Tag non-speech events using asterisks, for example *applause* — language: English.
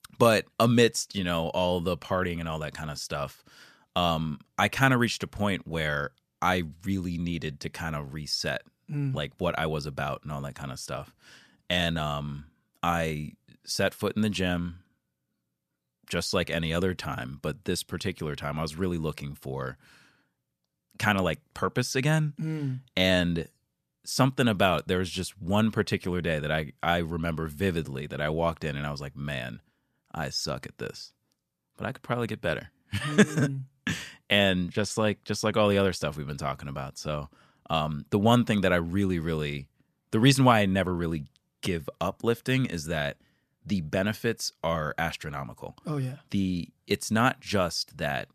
but amidst you know all the partying and all that kind of stuff, um, I kind of reached a point where I really needed to kind of reset, mm. like what I was about and all that kind of stuff, and um, I set foot in the gym. Just like any other time, but this particular time, I was really looking for kind of like purpose again, mm. and something about there was just one particular day that I I remember vividly that I walked in and I was like, man, I suck at this, but I could probably get better, mm. *laughs* and just like just like all the other stuff we've been talking about. So, um, the one thing that I really, really, the reason why I never really give up lifting is that. The benefits are astronomical. Oh yeah! The it's not just that